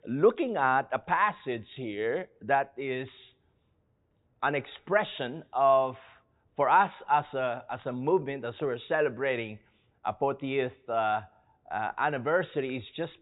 looking at a passage here that is an expression of, for us as a, as a movement, as we're celebrating a 40th uh, uh, anniversary, it's just